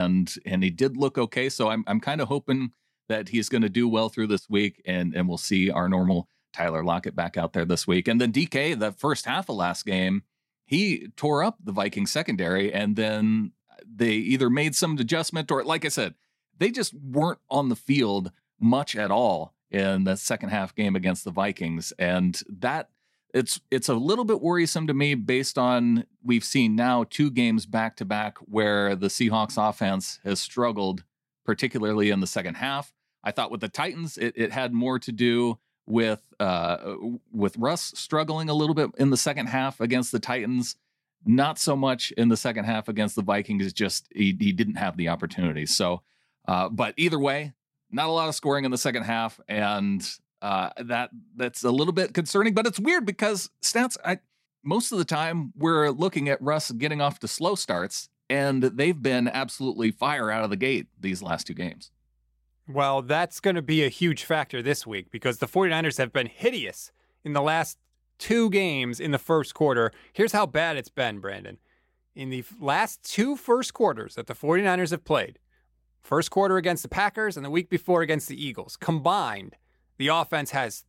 and he did look okay. So I'm I'm kind of hoping. That he's going to do well through this week, and and we'll see our normal Tyler Lockett back out there this week. And then DK, the first half of last game, he tore up the Vikings secondary, and then they either made some adjustment or, like I said, they just weren't on the field much at all in the second half game against the Vikings. And that it's it's a little bit worrisome to me based on we've seen now two games back to back where the Seahawks offense has struggled particularly in the second half i thought with the titans it, it had more to do with, uh, with russ struggling a little bit in the second half against the titans not so much in the second half against the vikings just he, he didn't have the opportunity so uh, but either way not a lot of scoring in the second half and uh, that that's a little bit concerning but it's weird because stats i most of the time we're looking at russ getting off to slow starts and they've been absolutely fire out of the gate these last two games. Well, that's going to be a huge factor this week because the 49ers have been hideous in the last two games in the first quarter. Here's how bad it's been, Brandon. In the last two first quarters that the 49ers have played, first quarter against the Packers and the week before against the Eagles, combined, the offense has